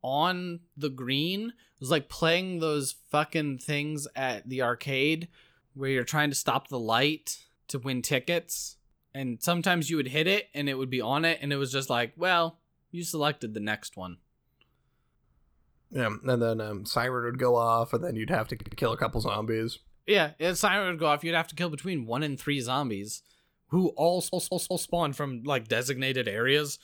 on the green was like playing those fucking things at the arcade, where you're trying to stop the light to win tickets, and sometimes you would hit it and it would be on it, and it was just like, well, you selected the next one. Yeah, and then um, siren would go off, and then you'd have to kill a couple zombies. Yeah, and siren would go off. You'd have to kill between one and three zombies. Who all spawned from like designated areas.